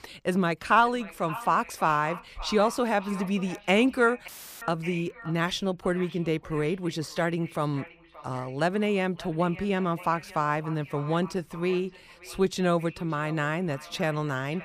is my colleague from Fox 5. She also happens to be the anchor of the National Puerto Rican Day Parade, which is starting from. Uh, 11 a.m. to 1 p.m. on Fox 5, and then from 1 to 3, switching over to My Nine, that's Channel 9.